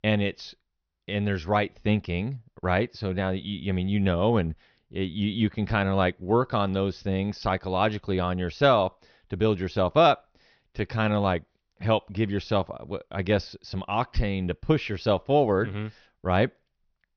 and it's and there's right thinking right so now you, i mean you know and it, you you can kind of like work on those things psychologically on yourself to build yourself up to kind of like help give yourself I guess some octane to push yourself forward, mm-hmm. right?